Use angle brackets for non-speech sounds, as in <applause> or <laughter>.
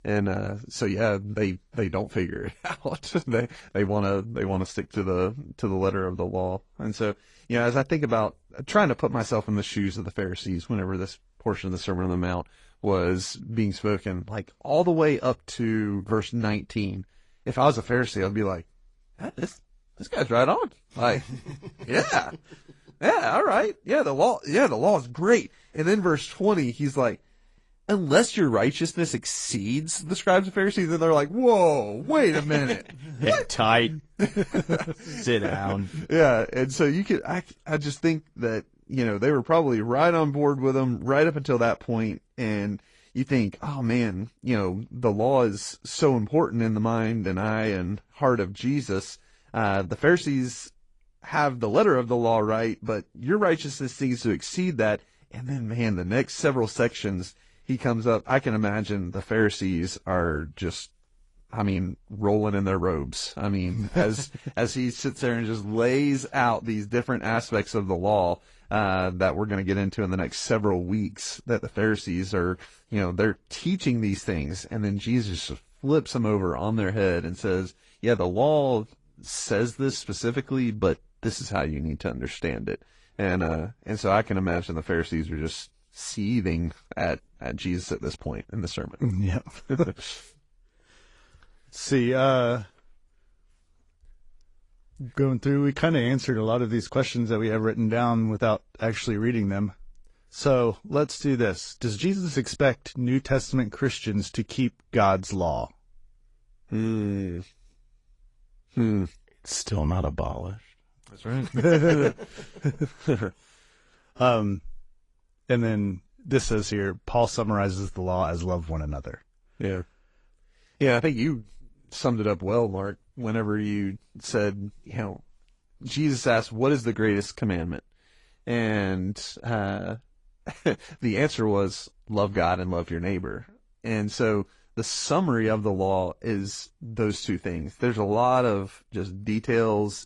and uh so yeah they they don't figure it out <laughs> they they want to they want to stick to the to the letter of the law and so you know as i think about trying to put myself in the shoes of the pharisees whenever this portion of the sermon on the mount was being spoken like all the way up to verse 19 if i was a pharisee i'd be like this this guy's right on like <laughs> yeah yeah, all right. Yeah, the law. Yeah, the law is great. And then verse twenty, he's like, "Unless your righteousness exceeds the scribes and Pharisees," and they're like, "Whoa, wait a minute." <laughs> Get tight. <laughs> Sit down. Yeah, and so you could. I, I. just think that you know they were probably right on board with them right up until that point. And you think, oh man, you know the law is so important in the mind and eye and heart of Jesus. Uh The Pharisees. Have the letter of the law right, but your righteousness seems to exceed that. And then, man, the next several sections he comes up. I can imagine the Pharisees are just, I mean, rolling in their robes. I mean, as <laughs> as he sits there and just lays out these different aspects of the law uh, that we're going to get into in the next several weeks. That the Pharisees are, you know, they're teaching these things, and then Jesus flips them over on their head and says, "Yeah, the law says this specifically, but." This is how you need to understand it, and uh, and so I can imagine the Pharisees are just seething at at Jesus at this point in the sermon. Yeah. <laughs> <laughs> let's see. Uh, going through, we kind of answered a lot of these questions that we have written down without actually reading them. So let's do this. Does Jesus expect New Testament Christians to keep God's law? Hmm. Hmm. It's still not abolished. That's right. <laughs> <laughs> um, and then this says here: Paul summarizes the law as love one another. Yeah, yeah. I think you summed it up well, Mark. Whenever you said, you know, Jesus asked, "What is the greatest commandment?" and uh, <laughs> the answer was, "Love God and love your neighbor." And so, the summary of the law is those two things. There's a lot of just details,